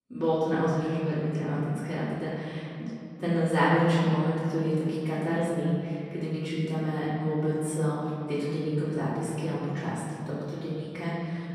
bolo to naozaj že, že veľmi dramatické a teda ten záverečný moment, ktorý je taký katarzný, kedy my čítame vôbec tieto denníkové zápisky alebo časti tohto denníka,